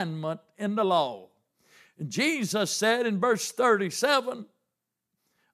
in the law? Jesus said in verse 37